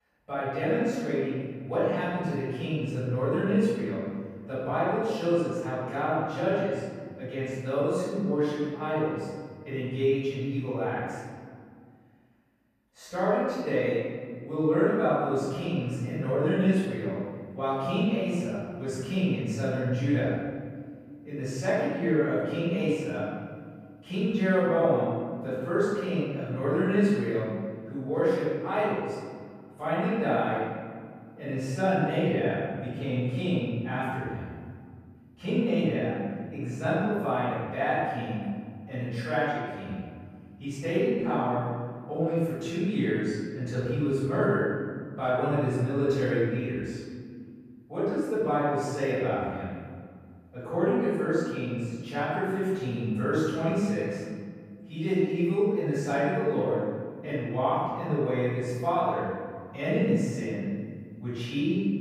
By demonstrating what happened to the kings of northern Israel, the Bible shows us how God judges against those who worship idols and engage in evil acts. Starting today, we'll learn about those kings in northern Israel while King Asa was king in southern Judah. In the second year of King Asa, King Jeroboam, the first king of northern Israel who worshiped idols, finally died and his son nadab became king after him king nadab exemplified a bad king and a tragic king he stayed in power only for two years until he was murdered by one of his military leaders. what does the bible say about him according to first kings chapter fifteen verse twenty six he did evil in the sight of the lord and walked in the way of his father. And in his sin, which he